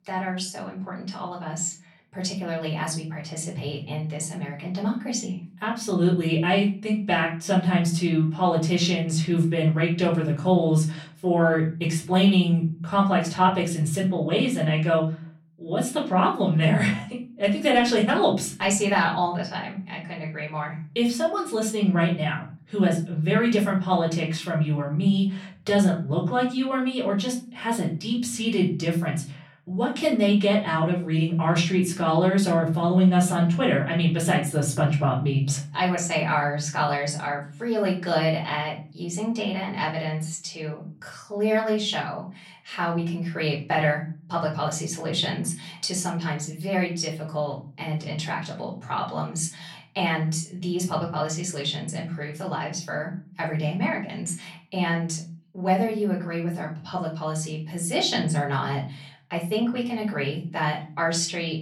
that are so important to all of us. Particularly as we participate in this American democracy. Absolutely. I think back sometimes to politicians who've been raked over the coals for explaining complex topics in simple ways. And I go, what's the problem there? I think that actually helps. I see that all the time. I couldn't agree more. If someone's listening right now who has very different politics from you or me, doesn't look like you or me, or just has a deep seated difference, what can they get out of reading Our Street Scholars or following us on Twitter? I mean, besides the SpongeBob memes. I would say our scholars are really good at using data and evidence to clearly show how we can create better public policy solutions to sometimes very difficult and intractable problems and these public policy solutions improve the lives for everyday Americans and whether you agree with our public policy positions or not, I think we can agree that our street